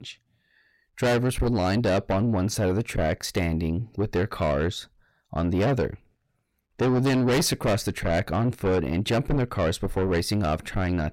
Drivers were lined up on one side of the track, standing with their cars on the other. They would then race across the track on foot and jump in their cars before racing off, trying not